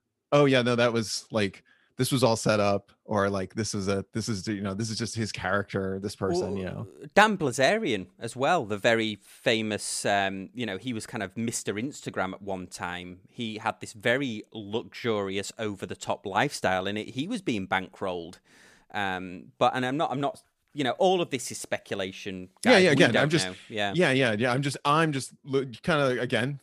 Oh yeah, no, that was like this was all set up, or like this is a this is you know, this is just his character, this person, well, you know. Dan Blazarian as well, the very famous um, you know, he was kind of Mr. Instagram at one time. He had this very luxurious over-the-top lifestyle and he was being bankrolled. Um, but and I'm not I'm not you know, all of this is speculation. Guys, yeah, yeah, again, yeah, yeah. I'm just yeah. yeah. Yeah, yeah, I'm just I'm just kind of like, again,